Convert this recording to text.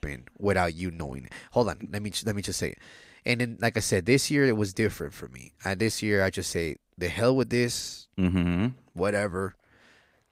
without you knowing. it. Hold on, let me let me just say. It. And then, like I said, this year it was different for me. Uh, this year I just say the hell with this, mm-hmm. whatever.